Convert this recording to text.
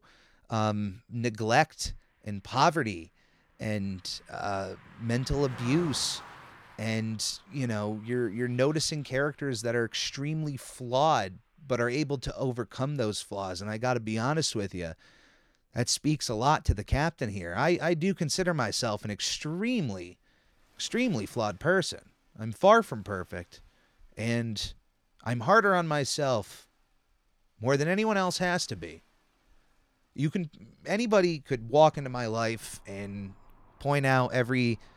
um, neglect and poverty and uh, mental abuse. And you know, you're you're noticing characters that are extremely flawed, but are able to overcome those flaws. And I got to be honest with you, that speaks a lot to the captain here. I, I do consider myself an extremely, extremely flawed person. I'm far from perfect. and I'm harder on myself more than anyone else has to be. You can anybody could walk into my life and point out every,